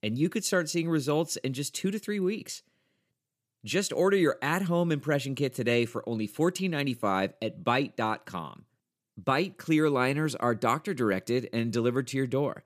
and you could start seeing results in just two to three weeks. Just order your at home impression kit today for only $14.95 at bite.com. Bite clear liners are doctor directed and delivered to your door.